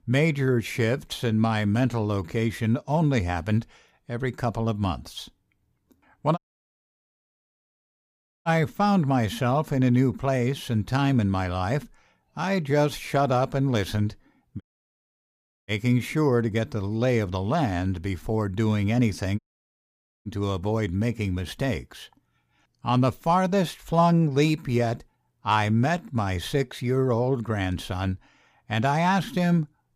major shifts in my mental location only happened every couple of months. When I found myself in a new place and time in my life, I just shut up and listened, making sure to get the lay of the land before doing anything to avoid making mistakes. On the farthest flung leap yet, I met my six-year-old grandson and I asked him